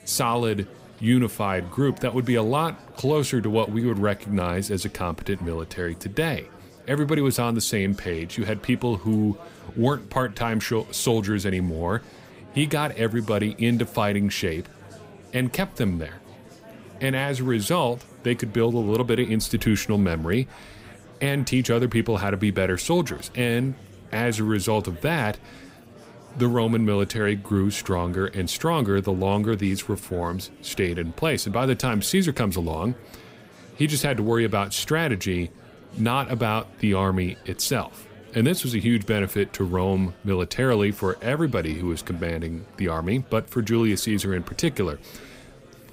solid unified group that would be a lot closer to what we would recognize as a competent military today. Everybody was on the same page. you had people who weren 't part time sh- soldiers anymore. He got everybody into fighting shape and kept them there and As a result, they could build a little bit of institutional memory. And teach other people how to be better soldiers. And as a result of that, the Roman military grew stronger and stronger the longer these reforms stayed in place. And by the time Caesar comes along, he just had to worry about strategy, not about the army itself. And this was a huge benefit to Rome militarily for everybody who was commanding the army, but for Julius Caesar in particular.